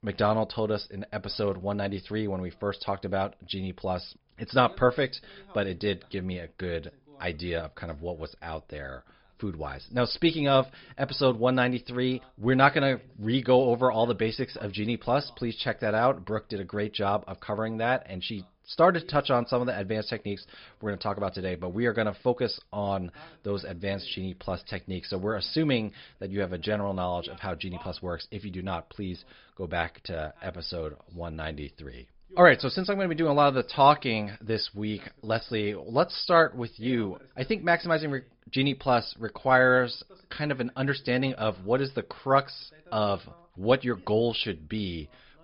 mcdonald told us in episode 193 when we first talked about genie plus it's not perfect but it did give me a good idea of kind of what was out there Food wise. Now, speaking of episode 193, we're not going to re go over all the basics of Genie Plus. Please check that out. Brooke did a great job of covering that, and she started to touch on some of the advanced techniques we're going to talk about today, but we are going to focus on those advanced Genie Plus techniques. So, we're assuming that you have a general knowledge of how Genie Plus works. If you do not, please go back to episode 193. All right, so since I'm going to be doing a lot of the talking this week, Leslie, let's start with you. I think maximizing re- Genie Plus requires kind of an understanding of what is the crux of what your goal should be